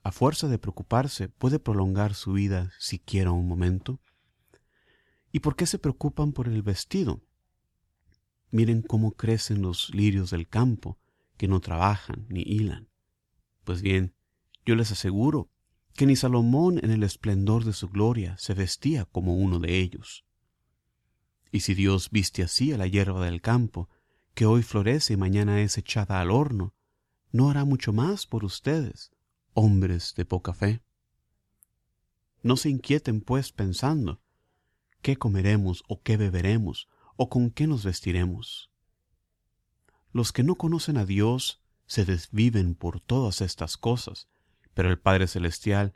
a fuerza de preocuparse, puede prolongar su vida siquiera un momento? ¿Y por qué se preocupan por el vestido? Miren cómo crecen los lirios del campo, que no trabajan ni hilan. Pues bien, yo les aseguro que ni Salomón en el esplendor de su gloria se vestía como uno de ellos. Y si Dios viste así a la hierba del campo, que hoy florece y mañana es echada al horno, no hará mucho más por ustedes, hombres de poca fe. No se inquieten, pues, pensando, ¿qué comeremos o qué beberemos? ¿O con qué nos vestiremos? Los que no conocen a Dios se desviven por todas estas cosas, pero el Padre Celestial